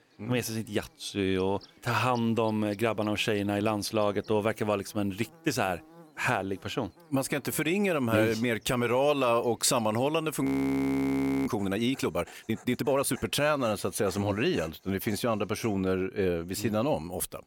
Mm. De sig sitt jatsu och tar hand om grabbarna och tjejerna i landslaget och verkar vara liksom en riktigt så här härlig person. Man ska inte förringa de här Nej. mer kamerala och sammanhållande funktionerna i klubbar. Det är, det är inte bara supertränaren så att säga, som mm. håller i allt, utan det finns ju andra personer eh, vid sidan mm. om ofta.